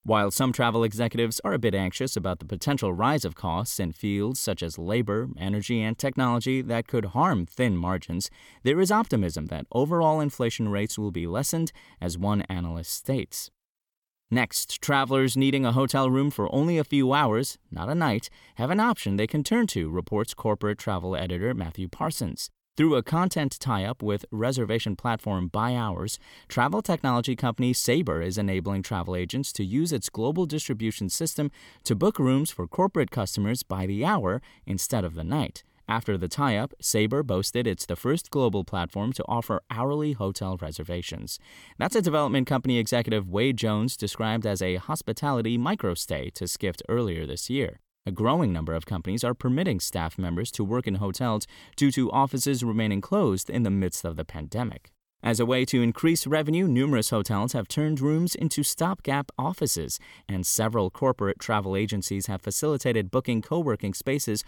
while some travel executives are a bit anxious about the potential rise of costs in fields such as labor, energy, and technology that could harm thin margins, there is optimism that overall inflation rates will be lessened, as one analyst states. Next, travelers needing a hotel room for only a few hours, not a night, have an option they can turn to, reports corporate travel editor Matthew Parsons. Through a content tie-up with reservation platform ByHours, travel technology company Sabre is enabling travel agents to use its global distribution system to book rooms for corporate customers by the hour instead of the night. After the tie-up, Sabre boasted it's the first global platform to offer hourly hotel reservations. That's a development company executive Wade Jones described as a hospitality microstay to skift earlier this year. A growing number of companies are permitting staff members to work in hotels due to offices remaining closed in the midst of the pandemic. As a way to increase revenue, numerous hotels have turned rooms into stopgap offices, and several corporate travel agencies have facilitated booking co-working spaces